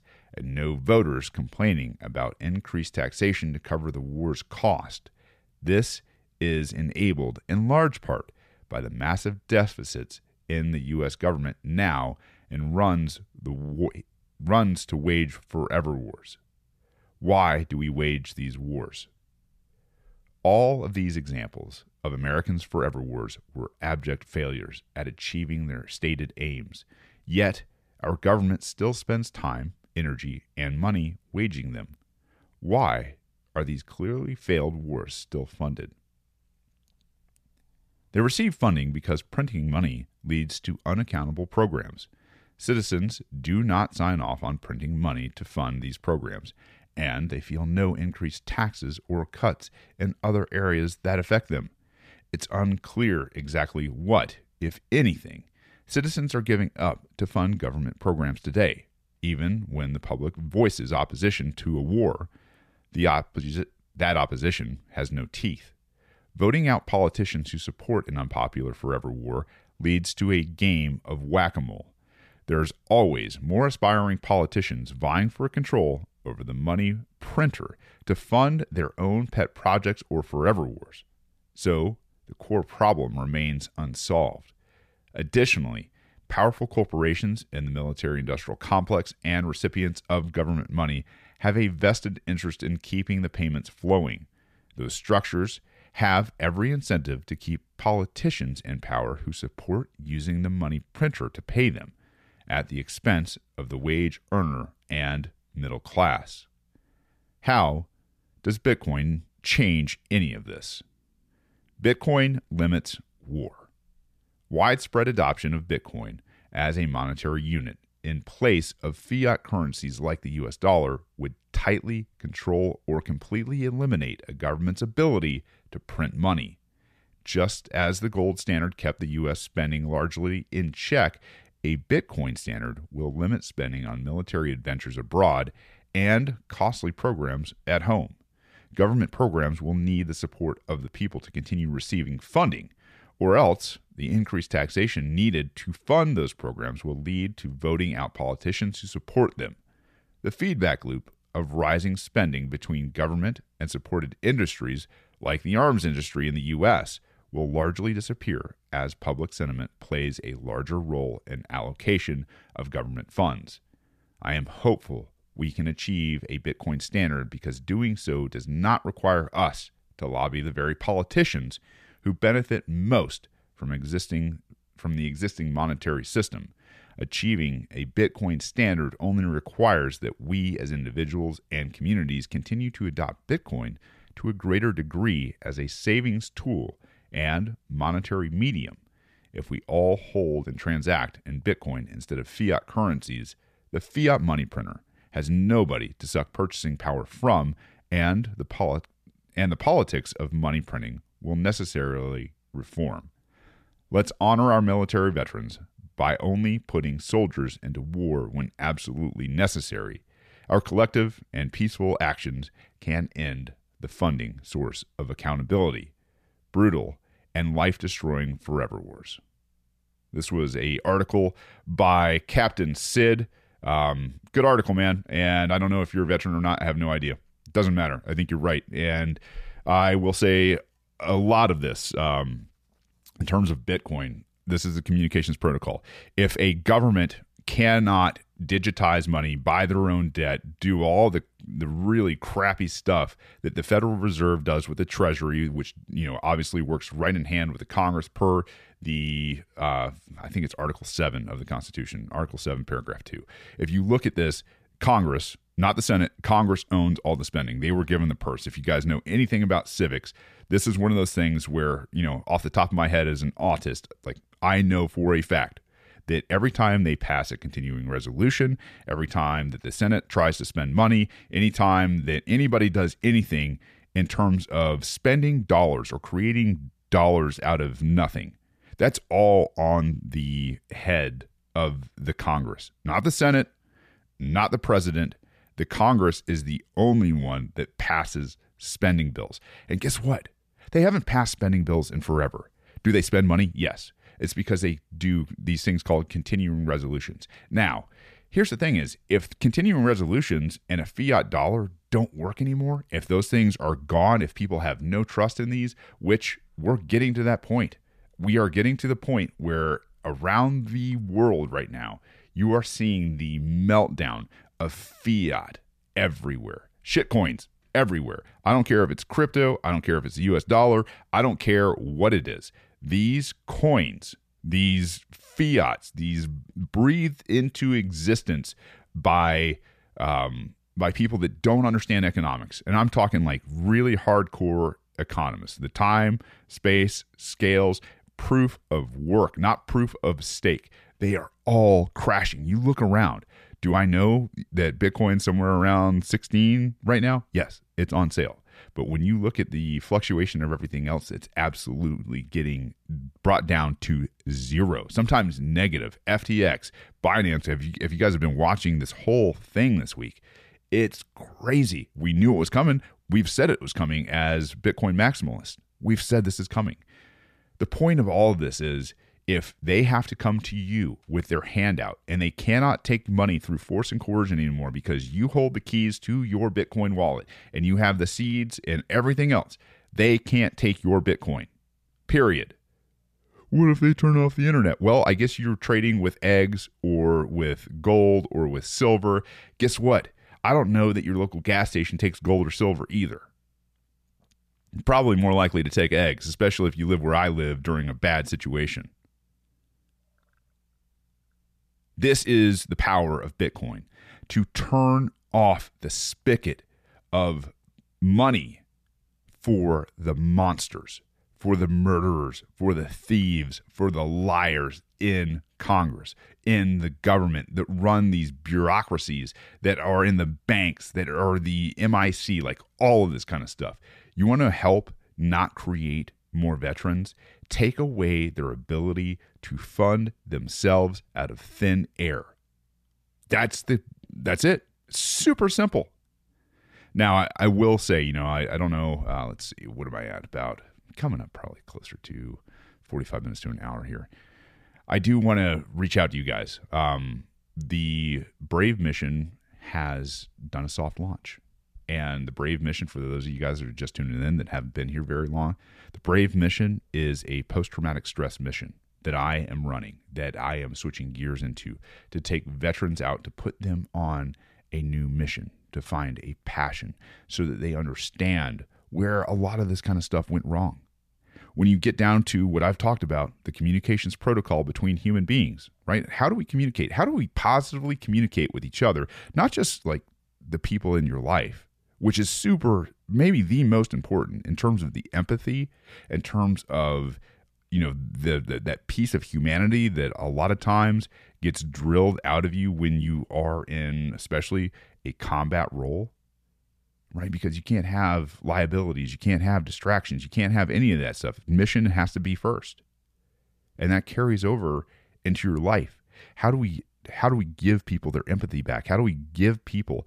and no voters complaining about increased taxation to cover the war's cost. This is enabled, in large part, by the massive deficits in the U.S. government now and runs, the war, runs to wage forever wars. Why do we wage these wars? All of these examples of Americans' forever wars were abject failures at achieving their stated aims. Yet our government still spends time, energy, and money waging them. Why are these clearly failed wars still funded? They receive funding because printing money leads to unaccountable programs. Citizens do not sign off on printing money to fund these programs, and they feel no increased taxes or cuts in other areas that affect them. It's unclear exactly what, if anything, Citizens are giving up to fund government programs today. Even when the public voices opposition to a war, the oppo- that opposition has no teeth. Voting out politicians who support an unpopular forever war leads to a game of whack a mole. There's always more aspiring politicians vying for control over the money printer to fund their own pet projects or forever wars. So the core problem remains unsolved. Additionally, powerful corporations in the military industrial complex and recipients of government money have a vested interest in keeping the payments flowing. Those structures have every incentive to keep politicians in power who support using the money printer to pay them at the expense of the wage earner and middle class. How does Bitcoin change any of this? Bitcoin limits war. Widespread adoption of Bitcoin as a monetary unit in place of fiat currencies like the US dollar would tightly control or completely eliminate a government's ability to print money. Just as the gold standard kept the US spending largely in check, a Bitcoin standard will limit spending on military adventures abroad and costly programs at home. Government programs will need the support of the people to continue receiving funding, or else, the increased taxation needed to fund those programs will lead to voting out politicians who support them. The feedback loop of rising spending between government and supported industries, like the arms industry in the U.S., will largely disappear as public sentiment plays a larger role in allocation of government funds. I am hopeful we can achieve a Bitcoin standard because doing so does not require us to lobby the very politicians who benefit most. From, existing, from the existing monetary system. Achieving a Bitcoin standard only requires that we as individuals and communities continue to adopt Bitcoin to a greater degree as a savings tool and monetary medium. If we all hold and transact in Bitcoin instead of fiat currencies, the fiat money printer has nobody to suck purchasing power from, and the polit- and the politics of money printing will necessarily reform let's honor our military veterans by only putting soldiers into war when absolutely necessary our collective and peaceful actions can end the funding source of accountability brutal and life destroying forever wars this was a article by captain sid um, good article man and i don't know if you're a veteran or not i have no idea doesn't matter i think you're right and i will say a lot of this um, in terms of Bitcoin, this is a communications protocol. If a government cannot digitize money, buy their own debt, do all the, the really crappy stuff that the Federal Reserve does with the Treasury, which you know obviously works right in hand with the Congress per the uh, I think it's Article Seven of the Constitution, Article Seven, Paragraph Two. If you look at this. Congress, not the Senate, Congress owns all the spending. They were given the purse. If you guys know anything about civics, this is one of those things where, you know, off the top of my head as an autist, like I know for a fact that every time they pass a continuing resolution, every time that the Senate tries to spend money, anytime that anybody does anything in terms of spending dollars or creating dollars out of nothing, that's all on the head of the Congress, not the Senate not the president the congress is the only one that passes spending bills and guess what they haven't passed spending bills in forever do they spend money yes it's because they do these things called continuing resolutions now here's the thing is if continuing resolutions and a fiat dollar don't work anymore if those things are gone if people have no trust in these which we're getting to that point we are getting to the point where around the world right now you are seeing the meltdown of fiat everywhere, shit coins everywhere. I don't care if it's crypto. I don't care if it's the U.S. dollar. I don't care what it is. These coins, these fiats, these breathe into existence by um, by people that don't understand economics. And I'm talking like really hardcore economists. The time, space, scales, proof of work, not proof of stake they are all crashing you look around do i know that bitcoin's somewhere around 16 right now yes it's on sale but when you look at the fluctuation of everything else it's absolutely getting brought down to zero sometimes negative ftx binance have you, if you guys have been watching this whole thing this week it's crazy we knew it was coming we've said it was coming as bitcoin maximalist we've said this is coming the point of all of this is if they have to come to you with their handout and they cannot take money through force and coercion anymore because you hold the keys to your Bitcoin wallet and you have the seeds and everything else, they can't take your Bitcoin. Period. What if they turn off the internet? Well, I guess you're trading with eggs or with gold or with silver. Guess what? I don't know that your local gas station takes gold or silver either. Probably more likely to take eggs, especially if you live where I live during a bad situation. This is the power of Bitcoin to turn off the spigot of money for the monsters, for the murderers, for the thieves, for the liars in Congress, in the government that run these bureaucracies that are in the banks, that are the MIC, like all of this kind of stuff. You want to help not create more veterans take away their ability to fund themselves out of thin air that's the that's it super simple now i, I will say you know i, I don't know uh, let's see what am i at about coming up probably closer to 45 minutes to an hour here i do want to reach out to you guys um, the brave mission has done a soft launch and the Brave Mission, for those of you guys that are just tuning in that haven't been here very long, the Brave Mission is a post traumatic stress mission that I am running, that I am switching gears into to take veterans out to put them on a new mission, to find a passion so that they understand where a lot of this kind of stuff went wrong. When you get down to what I've talked about, the communications protocol between human beings, right? How do we communicate? How do we positively communicate with each other, not just like the people in your life? Which is super, maybe the most important in terms of the empathy, in terms of you know the, the that piece of humanity that a lot of times gets drilled out of you when you are in especially a combat role, right? Because you can't have liabilities, you can't have distractions, you can't have any of that stuff. Mission has to be first, and that carries over into your life. How do we? How do we give people their empathy back? How do we give people